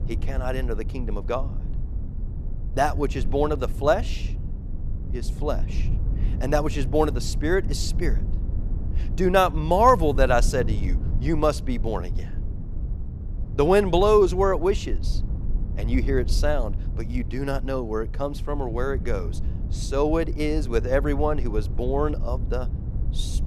he cannot enter the kingdom of God. That which is born of the flesh is flesh, and that which is born of the Spirit is spirit. Do not marvel that I said to you, You must be born again. The wind blows where it wishes. And you hear its sound, but you do not know where it comes from or where it goes. So it is with everyone who was born of the